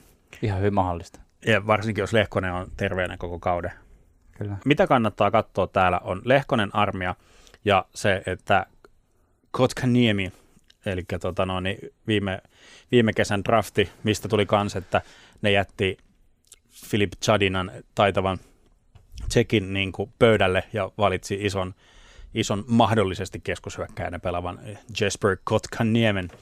Ihan hyvin mahdollista. Ja varsinkin jos Lehkonen on terveenä koko kauden. Kyllä. Mitä kannattaa katsoa täällä on Lehkonen, Armia ja se, että Kotkaniemi, eli tuota, no, niin viime, viime, kesän drafti, mistä tuli kans, että ne jätti Filip Chadinan taitavan tsekin niin kuin pöydälle ja valitsi ison, ison mahdollisesti keskushyökkäjänä pelavan Jesper Kotkaniemen.